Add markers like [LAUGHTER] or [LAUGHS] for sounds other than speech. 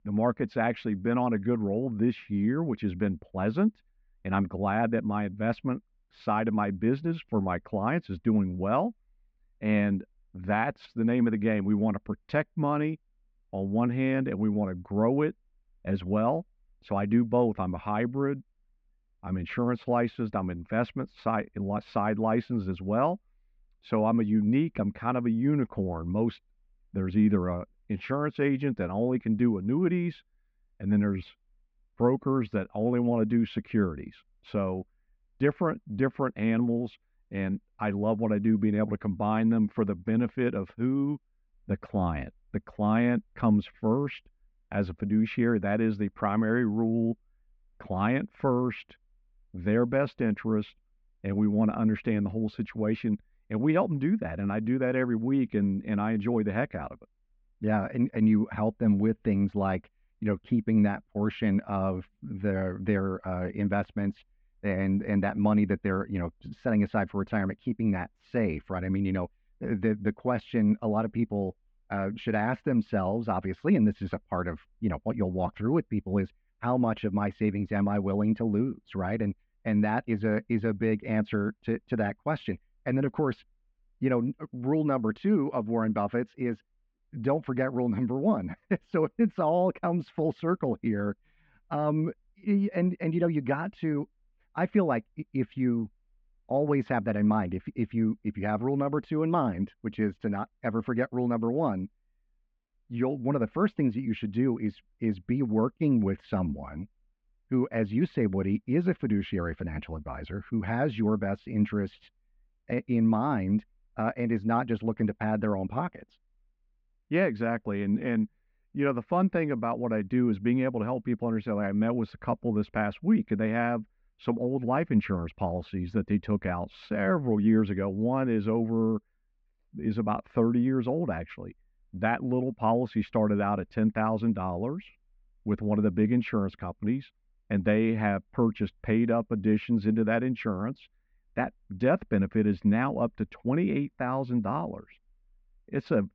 The market's actually been on a good roll this year, which has been pleasant. And I'm glad that my investment side of my business for my clients is doing well. And that's the name of the game. We want to protect money on one hand, and we want to grow it as well. So I do both. I'm a hybrid. I'm insurance licensed. I'm investment side, side licensed as well. So I'm a unique, I'm kind of a unicorn. Most, there's either a insurance agent that only can do annuities and then there's brokers that only want to do securities. So different, different animals. And I love what I do, being able to combine them for the benefit of who? The client. The client comes first as a fiduciary. That is the primary rule. Client first, their best interest, and we want to understand the whole situation, and we help them do that. And I do that every week, and and I enjoy the heck out of it. Yeah, and and you help them with things like you know keeping that portion of the, their their uh, investments and and that money that they're you know setting aside for retirement, keeping that safe, right? I mean, you know, the the question a lot of people uh, should ask themselves, obviously, and this is a part of you know what you'll walk through with people is. How much of my savings am I willing to lose, right? And and that is a is a big answer to, to that question. And then of course, you know, n- rule number two of Warren Buffett's is don't forget rule number one. [LAUGHS] so it's all comes full circle here. Um, and and you know, you got to. I feel like if you always have that in mind, if if you if you have rule number two in mind, which is to not ever forget rule number one you one of the first things that you should do is is be working with someone who, as you say, Woody, is a fiduciary financial advisor who has your best interests in mind uh, and is not just looking to pad their own pockets. Yeah, exactly. And and you know the fun thing about what I do is being able to help people understand. Like I met with a couple this past week, and they have some old life insurance policies that they took out several years ago. One is over is about thirty years old, actually. That little policy started out at $10,000 with one of the big insurance companies, and they have purchased paid-up additions into that insurance. That death benefit is now up to $28,000. It's a